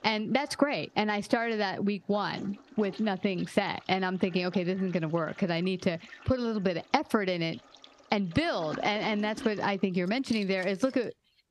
and that's great. And I started that week one with nothing set and i'm thinking okay this isn't going to work because i need to put a little bit of effort in it and build and and that's what i think you're mentioning there is look at